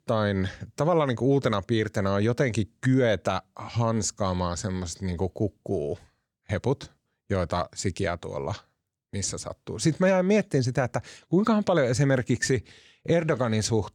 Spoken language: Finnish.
tavallaan niin kuin uutena piirteinä on jotenkin kyetä hanskaamaan semmoiset niin kukkuu heput, joita sikiä tuolla missä sattuu. Sitten mä jäin miettimään sitä, että kuinka paljon esimerkiksi Erdoganin